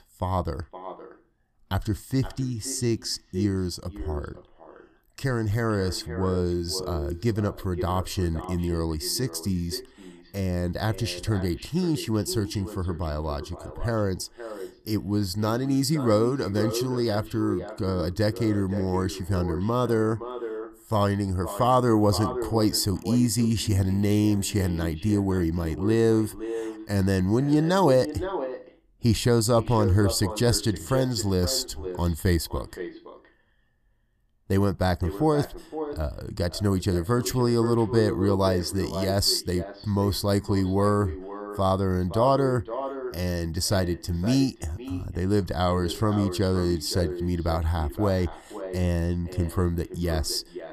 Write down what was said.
father after 56 years apart. Karen Harris was uh, given up for adoption in the early 60s. And after she turned 18, she went searching for her biological parents. It was not an easy road. Eventually after a decade or more she found her mother. Finding her father wasn't quite so easy. She had a name, she had an idea where he might live. And then when you know it, he shows up on her suggested friends list on Facebook. They went back and forth, uh, got to know each other virtually a little bit, realized that yes, they most likely were father and daughter and decided to meet uh, they lived hours from each other they decided to meet about halfway and confirmed that yes